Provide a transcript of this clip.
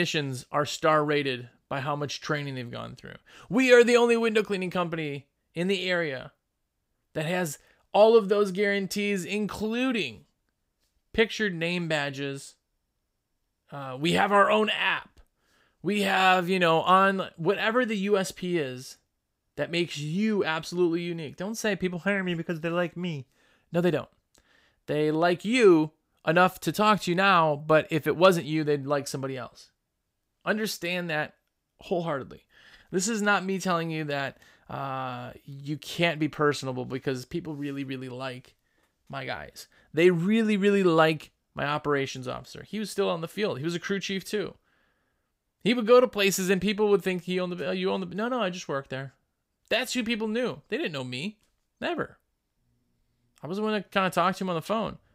are star rated by how much training they've gone through. We are the only window cleaning company in the area that has all of those guarantees, including pictured name badges. Uh, we have our own app. We have, you know, on whatever the USP is. That makes you absolutely unique. Don't say people hire me because they like me. No, they don't. They like you enough to talk to you now. But if it wasn't you, they'd like somebody else. Understand that wholeheartedly. This is not me telling you that uh, you can't be personable because people really, really like my guys. They really, really like my operations officer. He was still on the field. He was a crew chief too. He would go to places and people would think he owned the. Uh, you own the. No, no, I just worked there. That's who people knew. They didn't know me. Never. I wasn't going to kind of talk to him on the phone.